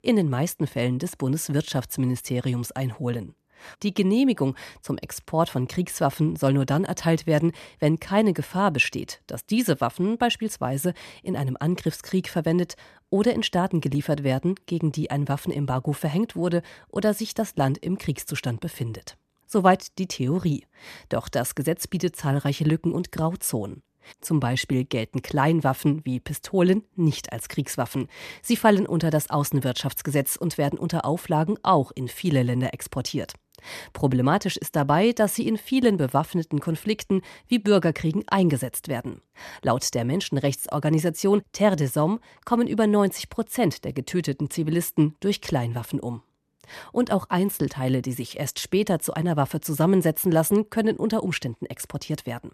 in den meisten Fällen des Bundeswirtschaftsministeriums einholen. Die Genehmigung zum Export von Kriegswaffen soll nur dann erteilt werden, wenn keine Gefahr besteht, dass diese Waffen beispielsweise in einem Angriffskrieg verwendet oder in Staaten geliefert werden, gegen die ein Waffenembargo verhängt wurde oder sich das Land im Kriegszustand befindet. Soweit die Theorie. Doch das Gesetz bietet zahlreiche Lücken und Grauzonen. Zum Beispiel gelten Kleinwaffen wie Pistolen nicht als Kriegswaffen. Sie fallen unter das Außenwirtschaftsgesetz und werden unter Auflagen auch in viele Länder exportiert. Problematisch ist dabei, dass sie in vielen bewaffneten Konflikten wie Bürgerkriegen eingesetzt werden. Laut der Menschenrechtsorganisation Terre des Hommes kommen über 90 Prozent der getöteten Zivilisten durch Kleinwaffen um. Und auch Einzelteile, die sich erst später zu einer Waffe zusammensetzen lassen, können unter Umständen exportiert werden.